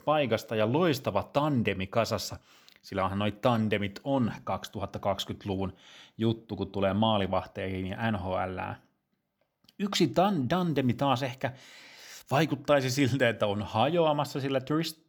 ja loistava tandemi kasassa. Sillä onhan noi tandemit on 2020-luvun juttu, kun tulee maalivahteihin ja NHL. Yksi tandemi taas ehkä vaikuttaisi siltä, että on hajoamassa, sillä